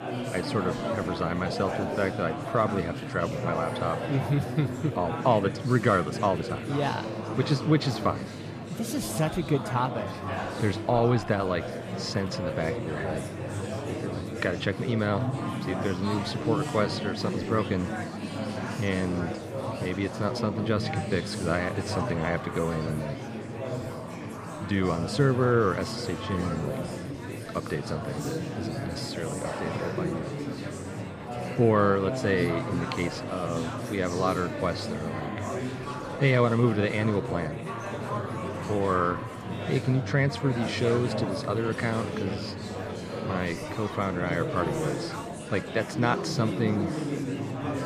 I sort of have resigned myself to the fact that I probably have to travel with my laptop all all the t- regardless all the time. Yeah. Which is which is fine. This is such a good topic. There's always that like sense in the back of your head that you're like got to check my email, see if there's a new support request or something's broken and Maybe it's not something Justin can fix because it's something I have to go in and like do on the server or SSH in and like update something that isn't necessarily updatable by you. Or let's say in the case of we have a lot of requests that are like, hey, I want to move to the annual plan or hey, can you transfer these shows to this other account? Because my co-founder and I are parting ways like that's not something